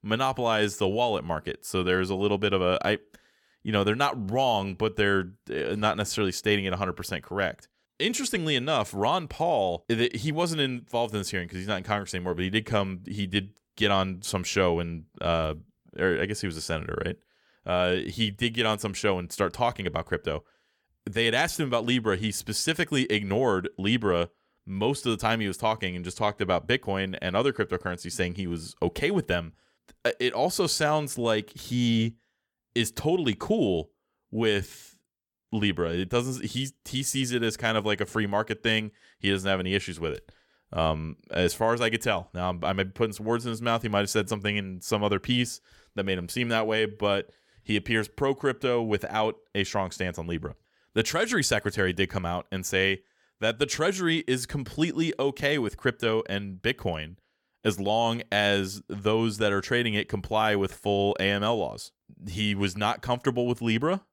monopolize the wallet market so there's a little bit of a i you know, they're not wrong, but they're not necessarily stating it 100% correct. Interestingly enough, Ron Paul, he wasn't involved in this hearing because he's not in Congress anymore, but he did come, he did get on some show and, uh, or I guess he was a senator, right? Uh, he did get on some show and start talking about crypto. They had asked him about Libra. He specifically ignored Libra most of the time he was talking and just talked about Bitcoin and other cryptocurrencies saying he was okay with them. It also sounds like he... Is totally cool with Libra. It doesn't. He, he sees it as kind of like a free market thing. He doesn't have any issues with it, um, as far as I could tell. Now I might be putting some words in his mouth. He might have said something in some other piece that made him seem that way. But he appears pro crypto without a strong stance on Libra. The Treasury Secretary did come out and say that the Treasury is completely okay with crypto and Bitcoin. As long as those that are trading it comply with full AML laws, he was not comfortable with Libra,